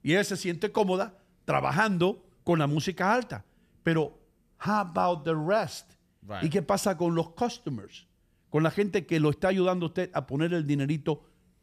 y ella se siente cómoda trabajando con la música alta. Pero how about the rest, right. ¿y qué pasa con los customers? Con la gente que lo está ayudando usted a poner el dinerito